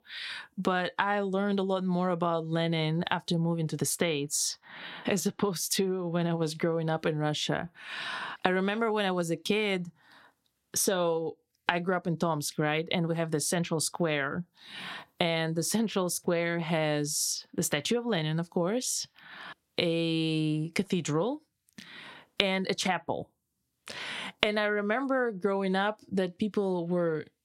but I learned a lot more about Lenin after moving to the States as opposed to when I was growing up in Russia. I remember when I was a kid, so. I grew up in Tomsk, right? And we have the central square. And the central square has the statue of Lenin, of course, a cathedral, and a chapel. And I remember growing up that people were